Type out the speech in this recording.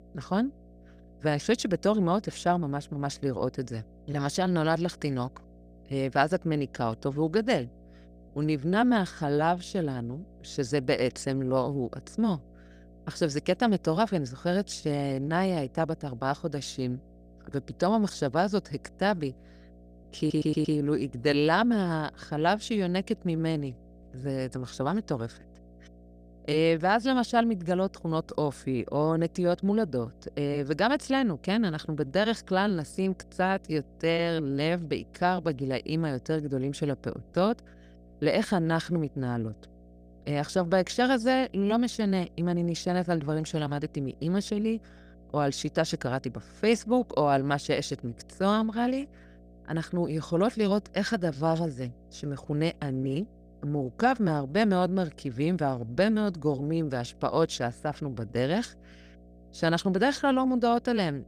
נכון? ואני חושבת שבתור אמהות אפשר ממש ממש לראות את זה. למשל, נולד לך תינוק, ואז את מניקה אותו והוא גדל. הוא נבנה מהחלב שלנו, שזה בעצם לא הוא עצמו. עכשיו, זה קטע מטורף, אני זוכרת שנאיה הייתה בת ארבעה חודשים, ופתאום המחשבה הזאת הקטה בי, כאילו היא גדלה מהחלב שהיא יונקת ממני. זו מחשבה מטורפת. ואז למשל מתגלות תכונות אופי, או נטיות מולדות, וגם אצלנו, כן? אנחנו בדרך כלל נשים קצת יותר לב, בעיקר בגילאים היותר גדולים של הפעוטות. לאיך אנחנו מתנהלות. Uh, עכשיו, בהקשר הזה, לא משנה אם אני נשענת על דברים שלמדתי מאימא שלי, או על שיטה שקראתי בפייסבוק, או על מה שאשת מקצוע אמרה לי, אנחנו יכולות לראות איך הדבר הזה, שמכונה אני, מורכב מהרבה מאוד מרכיבים והרבה מאוד גורמים והשפעות שאספנו בדרך, שאנחנו בדרך כלל לא מודעות אליהם.